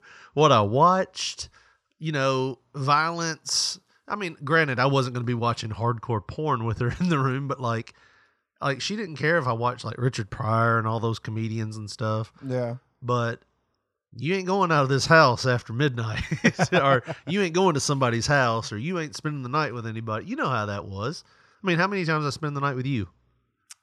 what I watched, you know, violence. I mean, granted, I wasn't gonna be watching hardcore porn with her in the room, but like like she didn't care if I watched like Richard Pryor and all those comedians and stuff. Yeah. But you ain't going out of this house after midnight. or you ain't going to somebody's house or you ain't spending the night with anybody. You know how that was. I mean, how many times I spend the night with you?